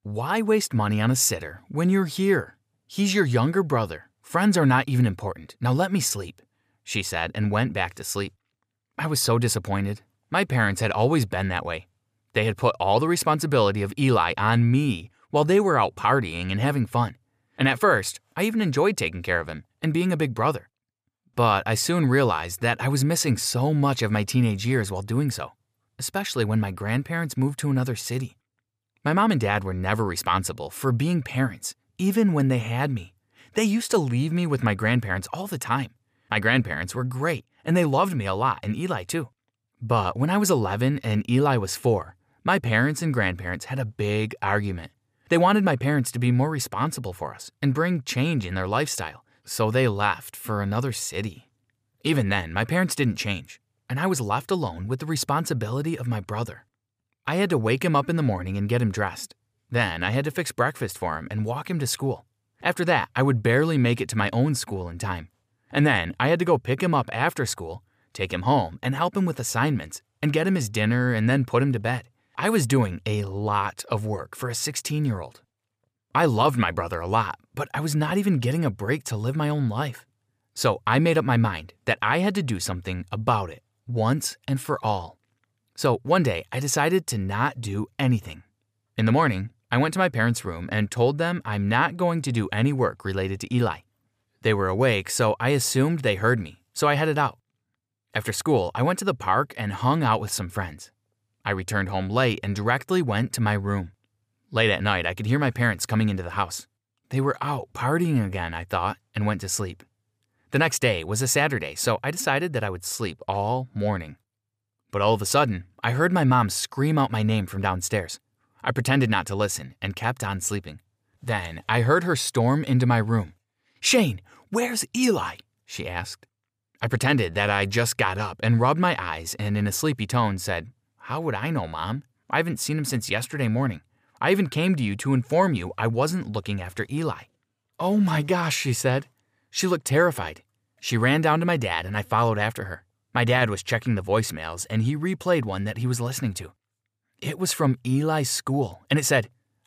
Why waste money on a sitter when you're here? He's your younger brother. Friends are not even important. Now let me sleep, she said and went back to sleep. I was so disappointed. My parents had always been that way. They had put all the responsibility of Eli on me while they were out partying and having fun. And at first, I even enjoyed taking care of him and being a big brother. But I soon realized that I was missing so much of my teenage years while doing so, especially when my grandparents moved to another city. My mom and dad were never responsible for being parents, even when they had me. They used to leave me with my grandparents all the time. My grandparents were great, and they loved me a lot, and Eli too. But when I was 11 and Eli was four, my parents and grandparents had a big argument. They wanted my parents to be more responsible for us and bring change in their lifestyle. So they left for another city. Even then, my parents didn't change, and I was left alone with the responsibility of my brother. I had to wake him up in the morning and get him dressed. Then I had to fix breakfast for him and walk him to school. After that, I would barely make it to my own school in time. And then I had to go pick him up after school, take him home, and help him with assignments and get him his dinner and then put him to bed. I was doing a lot of work for a 16 year old. I loved my brother a lot, but I was not even getting a break to live my own life. So I made up my mind that I had to do something about it once and for all. So one day, I decided to not do anything. In the morning, I went to my parents' room and told them I'm not going to do any work related to Eli. They were awake, so I assumed they heard me, so I headed out. After school, I went to the park and hung out with some friends. I returned home late and directly went to my room late at night i could hear my parents coming into the house they were out partying again i thought and went to sleep the next day was a saturday so i decided that i would sleep all morning but all of a sudden i heard my mom scream out my name from downstairs i pretended not to listen and kept on sleeping then i heard her storm into my room shane where's eli she asked i pretended that i just got up and rubbed my eyes and in a sleepy tone said how would i know mom i haven't seen him since yesterday morning I even came to you to inform you I wasn't looking after Eli. Oh my gosh, she said. She looked terrified. She ran down to my dad and I followed after her. My dad was checking the voicemails and he replayed one that he was listening to. It was from Eli's school and it said